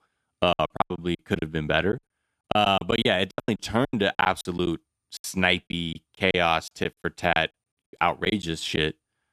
uh probably could have been better uh, but yeah it definitely turned to absolute snipey, chaos tit for tat outrageous shit